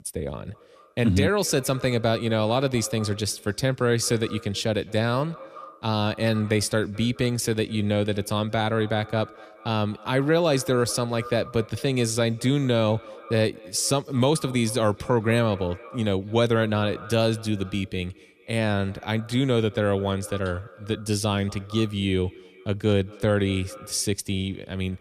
stay on? And mm-hmm. Daryl said something about, you know, a lot of these things are just for temporary so that you can shut it down uh, and they start beeping so that you know that it's on battery backup. Um, I realize there are some like that, but the thing is, I do know that some, most of these are programmable, you know, whether or not it does do the beeping. And I do know that there are ones that are that designed to give you, a good 30 60 i mean